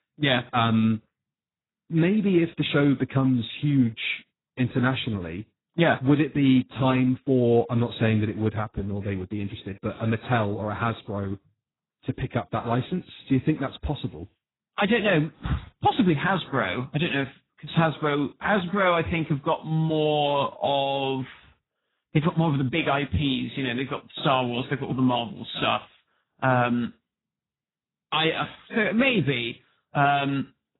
yeah um maybe if the show becomes huge internationally yeah would it be time for i'm not saying that it would happen or they would be interested but a mattel or a hasbro to pick up that license do you think that's possible i don't know possibly hasbro i don't know if because hasbro hasbro i think have got more of they've got more of the big ips you know they've got star wars they've got all the marvel stuff um i uh, so it may be um